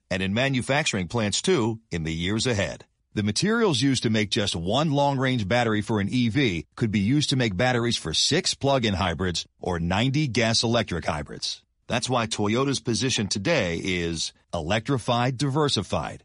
and in manufacturing plants, too, in the years ahead. The materials used to make just one long range battery for an EV could be used to make batteries for six plug in hybrids or 90 gas electric hybrids. That's why Toyota's position today is electrified, diversified,